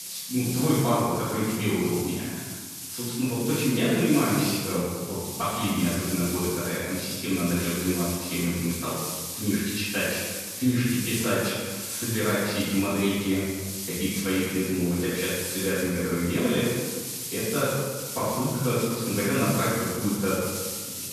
ну, твой пазл, который тебе удобнее. Собственно, вот то, чем я занимаюсь, вот последние, особенно годы, когда я там системно начал заниматься всем этим, стал книжки читать, книжки писать, собирать все эти модельки, какие-то свои придумывать, общаться с ребятами, которые их делали. Это попытка, собственно говоря, набрать какую-то